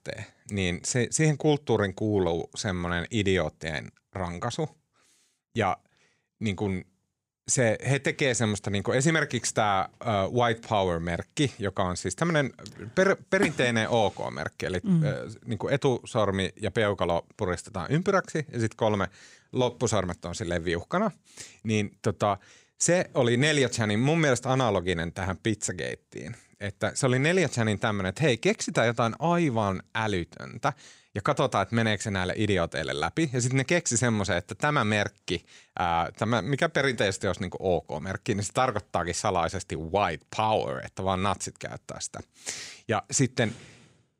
niin se, siihen kulttuuriin kuuluu semmoinen idioottien rankasu. Ja niin kun, se, he tekee semmoista, niin esimerkiksi tämä White Power-merkki, joka on siis tämmöinen per, perinteinen OK-merkki. Eli mm-hmm. niin etusormi ja peukalo puristetaan ympyräksi ja sitten kolme loppusormetta on silleen viuhkana. Niin tota, se oli neljä niin mun mielestä analoginen tähän pizzageittiin. Että se oli neljä chanin tämmöinen, että hei, keksitä jotain aivan älytöntä ja katsotaan, että meneekö se näille idioteille läpi. Ja sitten ne keksi semmoisen, että tämä merkki, ää, tämä, mikä perinteisesti olisi niinku OK-merkki, niin se tarkoittaakin salaisesti white power, että vaan natsit käyttää sitä. Ja sitten...